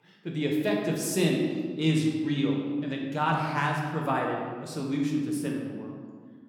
that the effect of sin is real and that god has provided a solution to sin in the world